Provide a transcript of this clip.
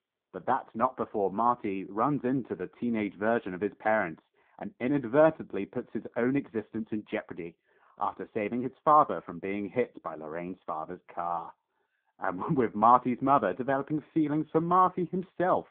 but that's not before marty runs into the teenage version of his parents and inadvertently puts his own existence in jeopardy after saving his father from being hit by lorraine's father's car And with Marty's mother developing feelings for Marty himself